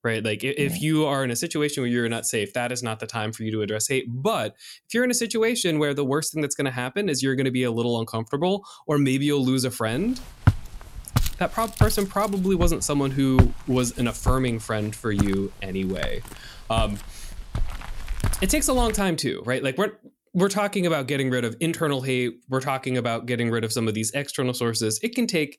right? Like, if, if you are in a situation where you're not safe, that is not the time for you to address hate. But if you're in a situation where the worst thing that's going to happen is you're going to be a little uncomfortable, or maybe you'll lose a friend, that prob- person probably wasn't someone who was an affirming friend for you anyway. Um, it takes a long time too, right? Like we're we're talking about getting rid of internal hate. We're talking about getting rid of some of these external sources. It can take